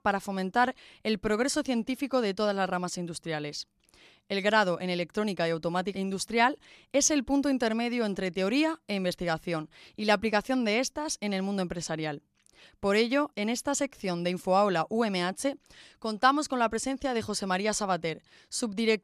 para fomentar el progreso científico de todas las ramas industriales. El grado en electrónica y automática industrial es el punto intermedio entre teoría e investigación y la aplicación de estas en el mundo empresarial. Por ello, en esta sección de Infoaula UMH, contamos con la presencia de José María Sabater,